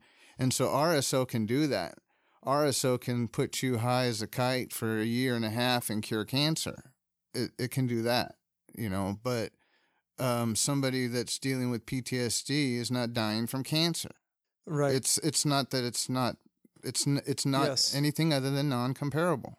And so RSO can do that. RSO can put you high as a kite for a year and a half and cure cancer. It, it can do that, you know, but um, somebody that's dealing with PTSD is not dying from cancer. Right, it's it's not that it's not it's it's not yes. anything other than non-comparable,